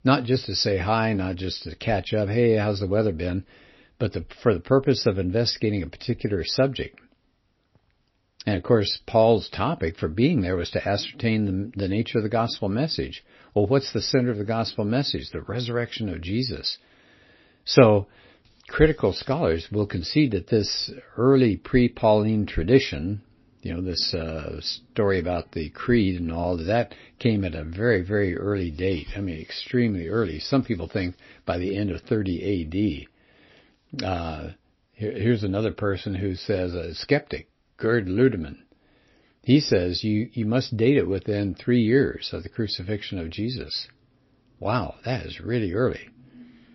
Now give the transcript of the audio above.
not just to say hi, not just to catch up, hey, how's the weather been, but the, for the purpose of investigating a particular subject. And of course, Paul's topic for being there was to ascertain the, the nature of the gospel message. Well, what's the center of the gospel message? The resurrection of Jesus. So critical scholars will concede that this early pre Pauline tradition. You know, this uh, story about the Creed and all that came at a very, very early date. I mean, extremely early. Some people think by the end of 30 AD. Uh, here, here's another person who says, a uh, skeptic, Gerd Ludemann. He says, you, you must date it within three years of the crucifixion of Jesus. Wow, that is really early.